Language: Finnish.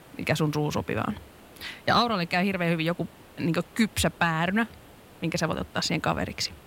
mikä sun sopiva on. Ja auralle käy hirveän hyvin joku niin kypsä päärynä, minkä sä voit ottaa siihen kaveriksi.